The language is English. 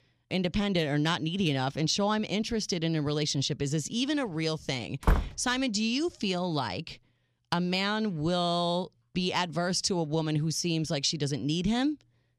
Independent or not needy enough, and show I'm interested in a relationship. Is this even a real thing? Simon, do you feel like a man will be adverse to a woman who seems like she doesn't need him?